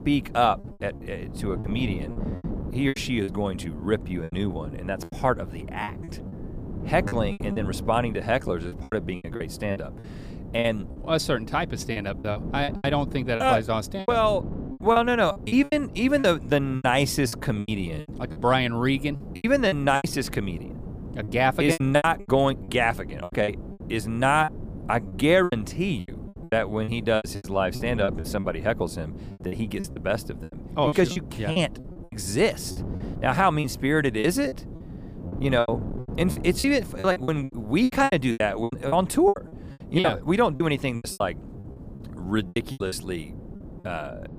up at, at, to a comedian. He or she is going to rip you a new one, and that's part of the act. Heckling and then responding to hecklers is part of being a great stand-up, and a certain type of stand-up, though. I, I don't think that applies uh, to all stand Well, well, no, no. Even even the the nicest comedian, like a Brian Regan, even the nicest comedian, a Gaffigan, is not going Gaffigan. Okay, is not. I guarantee you that when he does his live stand-up and somebody heckles him, that he gets the best of them Oh, because sure. you can't. Yeah. Exist now? How mean-spirited is it? You know, and it's even like when we kind of do that when on tour. You yeah. know, we don't do anything that's like ridiculously, uh,